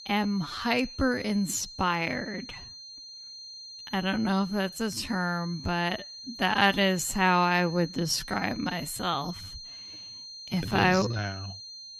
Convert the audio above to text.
am hyper inspired. I don't know if that's a term, but that is how I would describe myself. If it is I now.